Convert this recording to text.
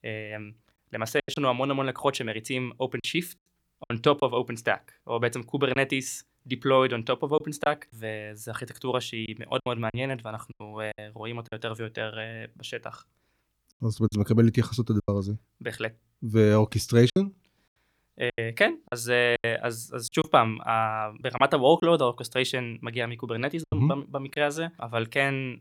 למעשה יש לנו המון המון לקוחות שמריצים אופן שיפט on top of אופן סטאק או בעצם קוברנטיס דיפלויד on top of אופן סטאק וזו ארכיטקטורה שהיא מאוד מאוד מעניינת ואנחנו אה, רואים אותה יותר ויותר אה, בשטח. זאת אומרת זה מקבל התייחסות לדבר הזה. בהחלט. ואורכיסטריישן? Uh, כן אז uh, אז אז שוב פעם uh, ברמת ה workload load ה-orchestration מגיע מקוברנטיס mm-hmm. במקרה הזה אבל כן